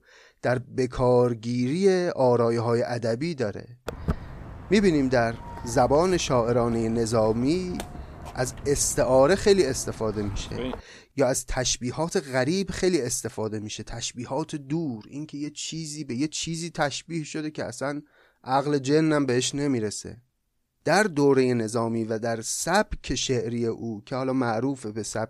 در بکارگیری آرایه های ادبی داره میبینیم در زبان شاعرانه نظامی از استعاره خیلی استفاده میشه یا از تشبیهات غریب خیلی استفاده میشه تشبیهات دور اینکه یه چیزی به یه چیزی تشبیه شده که اصلا عقل جن هم بهش نمیرسه در دوره نظامی و در سبک شعری او که حالا معروف به